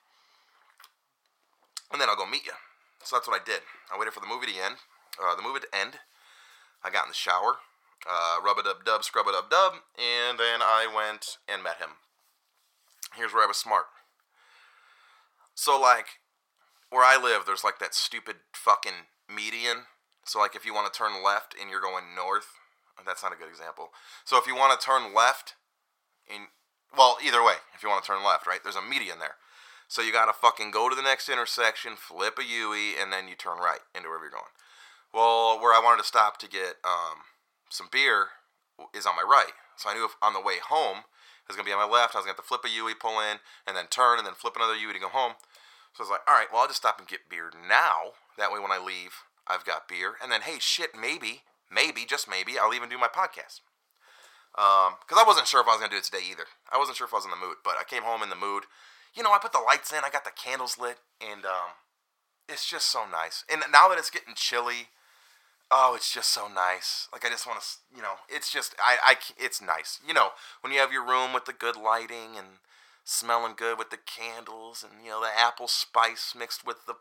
and then I'll go meet you. So that's what I did. I waited for the movie to end. Uh, the movie to end. I got in the shower, uh, rub a dub dub, scrub it dub dub, and then I went and met him. Here's where I was smart. So, like, where I live, there's like that stupid fucking median. So, like, if you want to turn left and you're going north, that's not a good example. So, if you want to turn left, and, well, either way, if you want to turn left, right, there's a median there. So, you got to fucking go to the next intersection, flip a UE, and then you turn right into wherever you're going. Well, where I wanted to stop to get um, some beer is on my right. So, I knew if on the way home, it was going to be on my left. I was going to have to flip a UE, pull in, and then turn and then flip another UE to go home. So, I was like, all right, well, I'll just stop and get beer now. That way, when I leave, I've got beer. And then, hey, shit, maybe, maybe, just maybe, I'll even do my podcast. Because um, I wasn't sure if I was going to do it today either. I wasn't sure if I was in the mood, but I came home in the mood. You know, I put the lights in. I got the candles lit, and um, it's just so nice. And now that it's getting chilly, oh, it's just so nice. Like I just want to, you know, it's just I, I, it's nice. You know, when you have your room with the good lighting and smelling good with the candles, and you know, the apple spice mixed with the